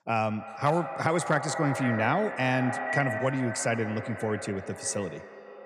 how are how is practice going for you now and kind of what are you excited and looking forward to with the facility?